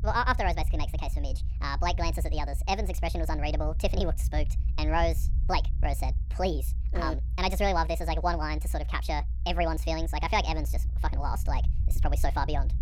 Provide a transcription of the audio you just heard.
well, after Rose basically makes the case for Midge, uh, Blake glances at the others. Evan's expression was unreadable. Tiffany looked spooked, and Rose. Blake. Rose said, "Please." Mm. Um, and I just really love this as like one line to sort of capture everyone's feelings. Like I feel like Evan's just fucking lost. Like this is probably so far beyond